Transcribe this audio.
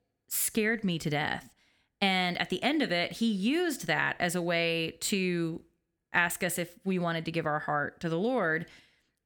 scared me to death. And at the end of it, he used that as a way to ask us if we wanted to give our heart to the Lord.